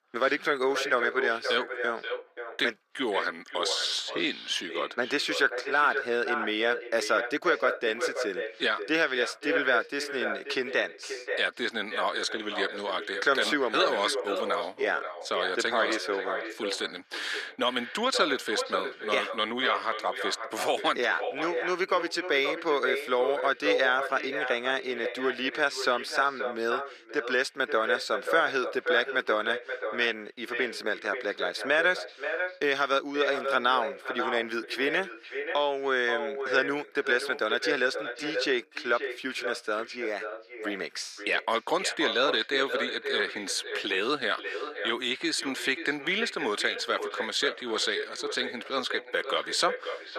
Men var det ikke Clunk Ocean, der var med på det også? Jo. jo. Det men, gjorde han også sindssygt godt. Men det synes jeg klart havde en mere... Altså, det kunne jeg godt danse til. Ja. Det her vil jeg... Det vil være... Det er sådan en kinddans. Ja, det er sådan en... Nå, jeg skal lige vel hjem nu-agtig. Klokken syv om morgenen. Det hedder om også Overnave. Ja. Så jeg The tænker også over. fuldstændig. Nå, men du har taget lidt fest med, når, ja. når nu jeg har dræbt festen på forhånd. Ja, nu, nu går vi tilbage på øh, floor, og det er fra Ingen Ringer, en uh, Dua Lipa, som sammen med The Blessed Madonna, som før hed The Black Madonna, men i forbindelse med alt det her Black Lives Matter, øh, har været ude og ændre navn, fordi hun er en hvid kvinde, og øh, hedder nu The Blessed Madonna. De har lavet sådan en DJ-club, Future Nostalgia, ja. Remix. Ja, og grunden til, at de har lavet det, det er jo fordi, at øh, hendes plade her jo ikke sådan fik den vildeste modtagelse, i hvert fald kommercielt i USA, og så tænkte hendes plads, hvad gør vi så?